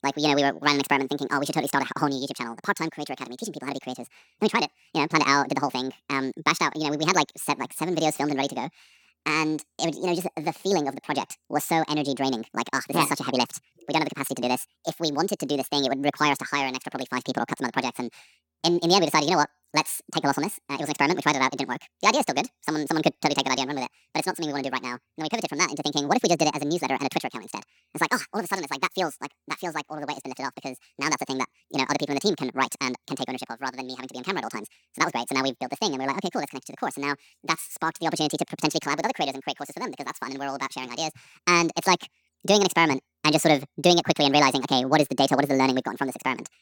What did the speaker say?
Like we, you know, we were ran an experiment thinking, oh, we should totally start a whole new YouTube channel, the part-time creator academy, teaching people how to be creators. Then we tried it, you know, planned it out, did the whole thing, um, bashed out, you know, we we had like set like seven videos filmed and ready to go. And it would, you know, just the, the feeling of the project was so energy draining. Like, oh, this yeah. is such a heavy lift. We don't have the capacity to do this. If we wanted to do this thing, it would require us to hire an extra probably five people or cut some other projects and in in the end, we decided, you know what? Let's take the loss on this. Uh, it was an experiment. We tried it out. It didn't work. The idea is still good. Someone someone could totally take that idea and run with it. But it's not something we want to do right now. And then we pivoted from that into thinking, what if we just did it as a newsletter and a Twitter account instead? And it's like, oh, all of a sudden, it's like that feels like that feels like all of the weight has been lifted off because now that's a thing that you know other people in the team can write and can take ownership of, rather than me having to be on camera at all times. So that was great. So now we've built this thing, and we were like, okay, cool. Let's connect it to the course. And now. That's sparked the opportunity to potentially collab with other creators and create courses for them because that's fun and we're all about sharing ideas. And it's like doing an experiment and just sort of doing it quickly and realizing, okay, what is the data? What is the learning we've gotten from this experiment?